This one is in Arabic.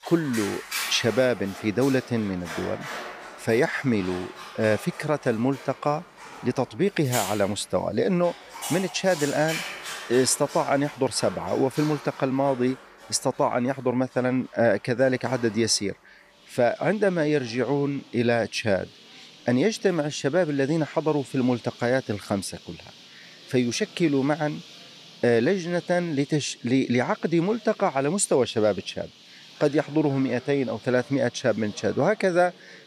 كل شباب في دولة من الدول فيحمل فكرة الملتقى لتطبيقها على مستوى لأنه من تشاد الآن استطاع ان يحضر سبعه، وفي الملتقى الماضي استطاع ان يحضر مثلا كذلك عدد يسير، فعندما يرجعون الى تشاد ان يجتمع الشباب الذين حضروا في الملتقيات الخمسه كلها، فيشكلوا معا لجنه لتش... لعقد ملتقى على مستوى شباب تشاد، قد يحضره 200 او 300 شاب من تشاد، وهكذا